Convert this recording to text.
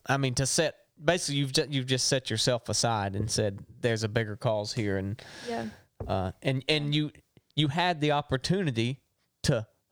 I mean, to set basically you've just you've just set yourself aside and said there's a bigger cause here and yeah. uh, and and you you had the opportunity to